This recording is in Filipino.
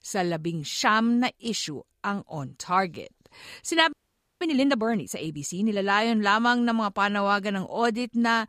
sa labing siyam na issue ang on target. Sinabi ni Linda Burney sa ABC, nilalayon lamang ng mga panawagan ng audit na